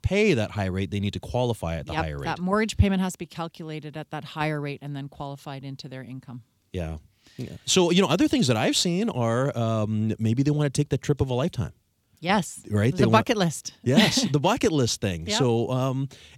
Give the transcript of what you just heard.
pay that high rate they need to qualify at the yep, higher rate that mortgage payment has to be calculated at that higher rate and then qualified into their income yeah, yeah. so you know other things that i've seen are um, maybe they want to take the trip of a lifetime yes right the they bucket want, list yes the bucket list thing yep. so Um.